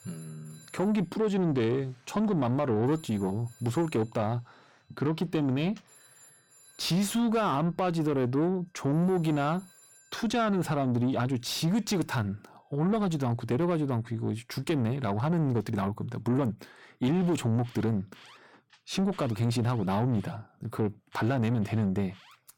경기 풀어지는데 천국 만마를 얻었지, 이거. 무서울 게 없다. 그렇기 때문에 지수가 안 빠지더라도 종목이나 투자하는 사람들이 아주 지긋지긋한 올라가지도 않고 내려가지도 않고 이거 죽겠네라고 하는 것들이 나올 겁니다. 물론 일부 종목들은 신고가도 갱신하고 나옵니다. 그걸 발라내면 되는데